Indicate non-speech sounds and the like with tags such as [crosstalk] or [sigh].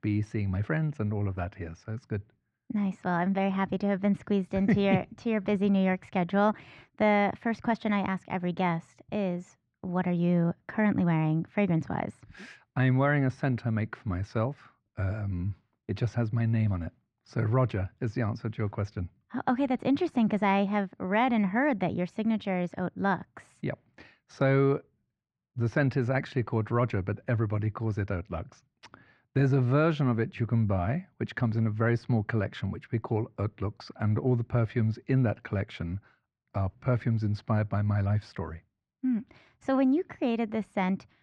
be seeing my friends and all of that here so it's good nice well i'm very happy to have been squeezed into your, [laughs] to your busy new york schedule the first question i ask every guest is what are you currently wearing fragrance wise i am wearing a scent i make for myself um, it just has my name on it so roger is the answer to your question okay that's interesting because i have read and heard that your signature is Oat Lux. yep so the scent is actually called roger but everybody calls it Oat Lux. there's a version of it you can buy which comes in a very small collection which we call Outlooks. and all the perfumes in that collection are perfumes inspired by my life story hmm. so when you created the scent